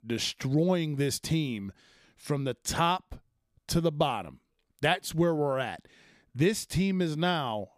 destroying this team from the top to the bottom. That's where we're at. This team is now,